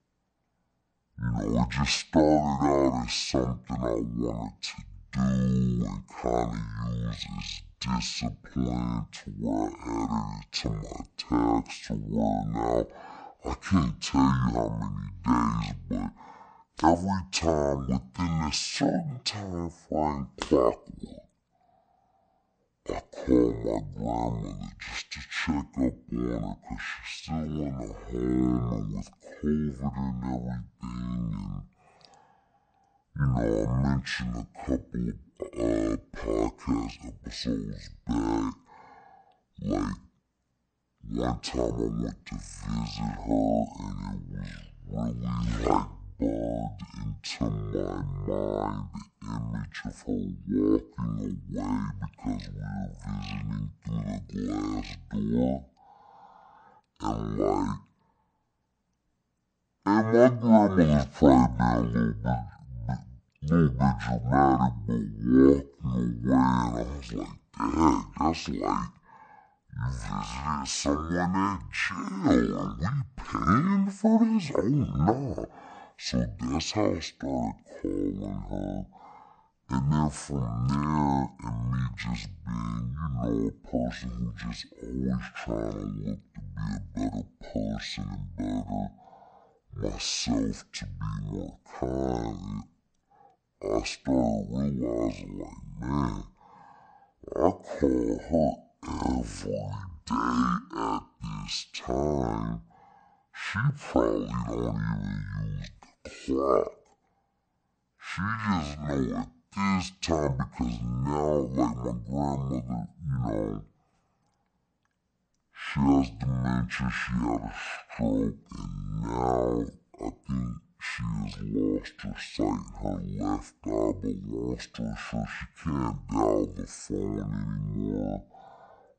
You know, it just started out as something I wanted to do, and kind of use as discipline to where I added it to my tax. To where now I can't tell you how many days, but every time within a certain time frame, clockwork, I call my grandmother just to check up on her because she's still in the home and with COVID and everything. And you know, I mentioned a couple of uh, podcast episodes back, like one time I went to visit her, and it was really like burned into my mind the image of her walking away because we were visiting through the glass door, and like. And my grandmother's probably been a little bit, little bit dramatic, but walking away, and I was like, "Dag, that's like you visited someone at jail, and we paying for this? Oh, nah." So that's how I started calling her, and then from there, and me just being, you know, a person who just always trying to look to be a better person and better myself to be more kind, I started realizing like, man, I call her every day at this time. She probably don't even use the clock. She just know at this time because now, like my grandmother, you know she has dementia she had a stroke and now i think she has lost her sight in her left eye but long story short she can't dial the phone anymore